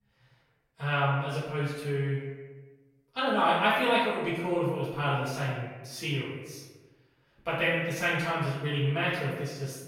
um, as opposed to. I don't know. I, I feel like it would be cool if it was part of the same series, but then at the same time, does it really matter if this is a